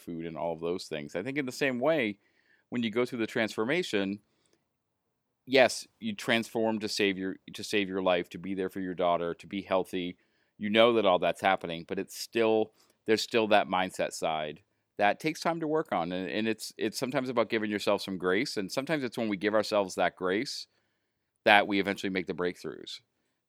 food and all of those things. I think in the same way, when you go through the transformation, yes, you transform to save your to save your life, to be there for your daughter, to be healthy. You know that all that's happening, but it's still there's still that mindset side that takes time to work on, and, and it's it's sometimes about giving yourself some grace, and sometimes it's when we give ourselves that grace that we eventually make the breakthroughs,